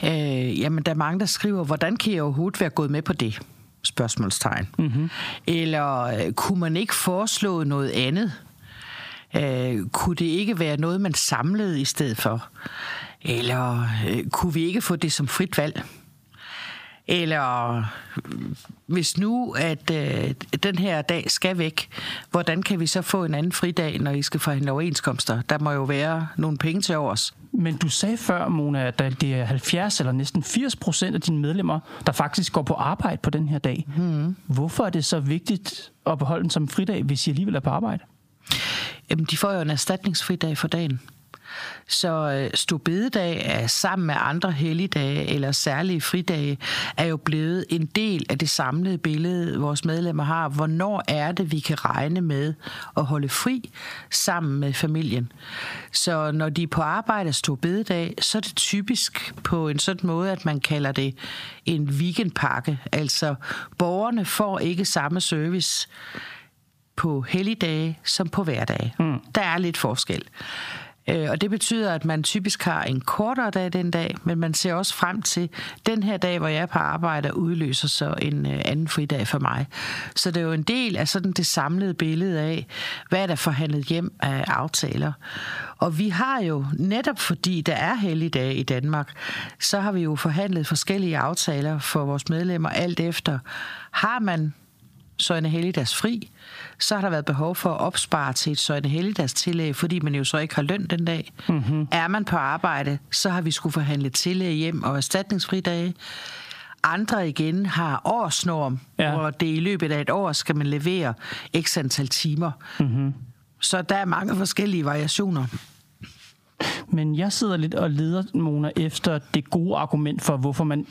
Øh, jamen, der er mange, der skriver, hvordan kan jeg overhovedet være gået med på det? Spørgsmålstegn. Mm-hmm. Eller kunne man ikke foreslå noget andet? Uh, kunne det ikke være noget, man samlede i stedet for? Eller uh, kunne vi ikke få det som frit valg? Eller hvis nu at uh, den her dag skal væk, hvordan kan vi så få en anden fridag, når I skal forhandle overenskomster? Der må jo være nogle penge til over os. Men du sagde før, Mona, at det er 70 eller næsten 80 procent af dine medlemmer, der faktisk går på arbejde på den her dag. Mm. Hvorfor er det så vigtigt at beholde den som en fridag, hvis I alligevel er på arbejde? Jamen, de får jo en erstatningsfridag for dagen. Så stå bededag er, sammen med andre helligdage eller særlige fridage er jo blevet en del af det samlede billede, vores medlemmer har. Hvornår er det, vi kan regne med at holde fri sammen med familien? Så når de er på arbejde og står bededag, så er det typisk på en sådan måde, at man kalder det en weekendpakke. Altså borgerne får ikke samme service på helgedage som på hverdag. Mm. Der er lidt forskel. Og det betyder, at man typisk har en kortere dag den dag, men man ser også frem til, den her dag, hvor jeg er på arbejde, udløser så en anden fridag for mig. Så det er jo en del af sådan det samlede billede af, hvad der forhandlet hjem af aftaler. Og vi har jo, netop fordi der er helgedage i Danmark, så har vi jo forhandlet forskellige aftaler for vores medlemmer, alt efter, har man så en heldigdags fri, så har der været behov for at opspare til et sådan helligdags tillæg, fordi man jo så ikke har løn den dag. Mm-hmm. Er man på arbejde, så har vi skulle forhandle tillæg hjem og erstatningsfri dage. Andre igen har årsnorm, ja. hvor det i løbet af et år skal man levere x antal timer. Mm-hmm. Så der er mange forskellige variationer. Men jeg sidder lidt og leder, Mona, efter det gode argument for, hvorfor man